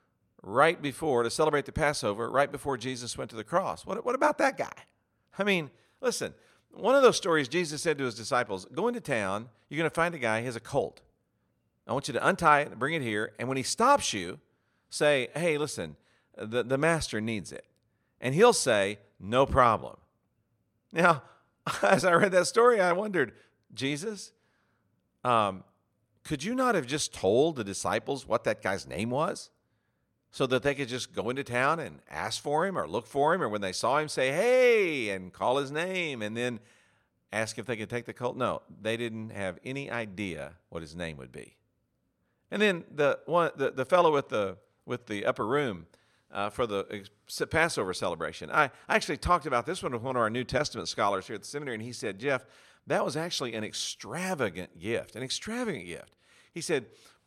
right before, to celebrate the Passover right before Jesus went to the cross? What, what about that guy? I mean, listen, one of those stories Jesus said to his disciples, Go into town, you're going to find a guy, he has a colt. I want you to untie it, and bring it here, and when he stops you, say, Hey, listen, the, the master needs it. And he'll say, No problem. Now, as I read that story, I wondered, Jesus, um, could you not have just told the disciples what that guy's name was? So that they could just go into town and ask for him or look for him, or when they saw him, say, Hey, and call his name, and then ask if they could take the cult. No, they didn't have any idea what his name would be. And then the, one, the, the fellow with the, with the upper room uh, for the Passover celebration, I, I actually talked about this one with one of our New Testament scholars here at the seminary, and he said, Jeff, that was actually an extravagant gift, an extravagant gift. He said,